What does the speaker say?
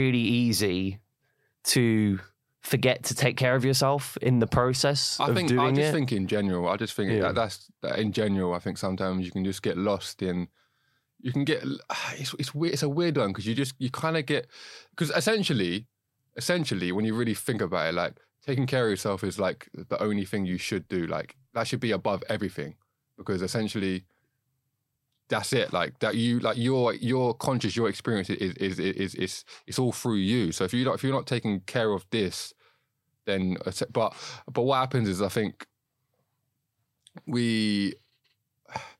easy to Forget to take care of yourself in the process? I think of doing I just it. think in general. I just think yeah. that that's that in general, I think sometimes you can just get lost in you can get it's, it's weird, it's a weird one because you just you kind of get because essentially, essentially, when you really think about it, like taking care of yourself is like the only thing you should do. Like that should be above everything. Because essentially that's it. Like that you like your your conscious, your experience is is it, is it, it, it, it's it's all through you. So if you do if you're not taking care of this. Then but but what happens is I think we